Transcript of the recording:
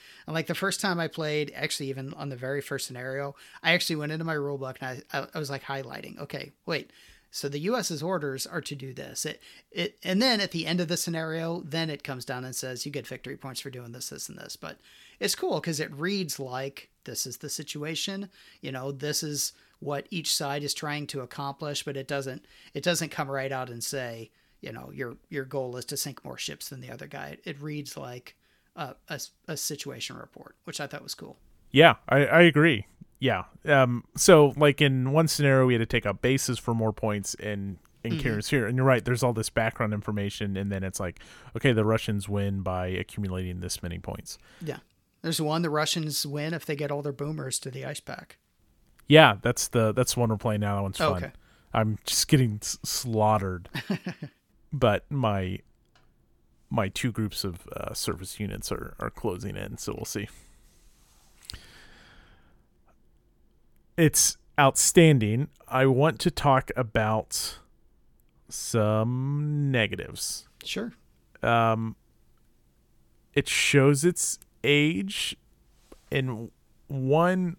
And like the first time I played, actually, even on the very first scenario, I actually went into my rule book and I, I was like highlighting. Okay, wait. So the US's orders are to do this it, it and then at the end of the scenario then it comes down and says you get victory points for doing this this and this but it's cool because it reads like this is the situation you know this is what each side is trying to accomplish but it doesn't it doesn't come right out and say you know your your goal is to sink more ships than the other guy it reads like uh, a, a situation report which I thought was cool. yeah, I, I agree. Yeah. Um, so, like in one scenario, we had to take out bases for more points, and, and mm-hmm. carriers here. And you're right. There's all this background information. And then it's like, okay, the Russians win by accumulating this many points. Yeah. There's one the Russians win if they get all their boomers to the ice pack. Yeah. That's the that's the one we're playing now. That one's okay. fun. I'm just getting s- slaughtered. but my my two groups of uh, service units are are closing in. So we'll see. It's outstanding. I want to talk about some negatives. Sure. Um it shows its age in one